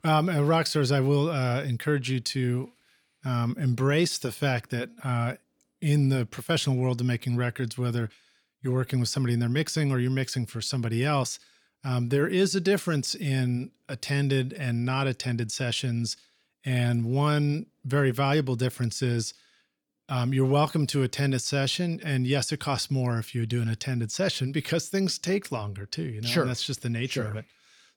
and yeah. um, rockstars i will uh, encourage you to um, embrace the fact that uh, in the professional world of making records whether you're working with somebody in their mixing or you're mixing for somebody else um, there is a difference in attended and not attended sessions and one very valuable difference is um you're welcome to attend a session and yes it costs more if you do an attended session because things take longer too you know sure. and that's just the nature sure. of it